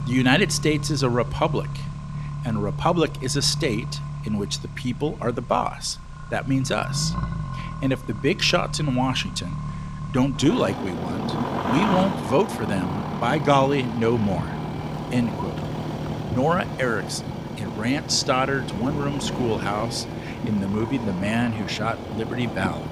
the united states is a republic and a republic is a state in which the people are the boss that means us and if the big shots in washington don't do like we want. We won't vote for them, by golly, no more. End quote. Nora Erickson in Rant Stoddard's One Room Schoolhouse in the movie The Man Who Shot Liberty